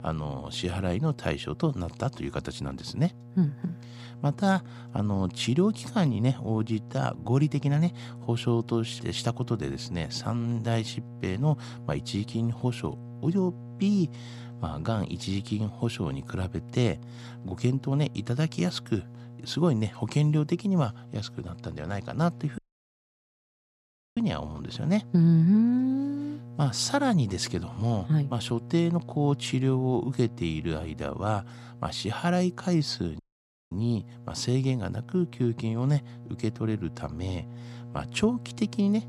あの支払いの対象となったという形なんですね。また、あの治療期間に、ね、応じた合理的な、ね、保障とし,てしたことで,です、ね、三大疾病の、まあ、一時金保障よび、まあ、がん一時金保障に比べて、ご検討、ね、いただきやすく。すごい、ね、保険料的には安くなったのではないかな、というふうには思うんですよね。まあ、さらにですけども、はいまあ、所定のこう治療を受けている間は、まあ、支払い回数にまあ制限がなく給金を、ね、受け取れるため、まあ、長期的にね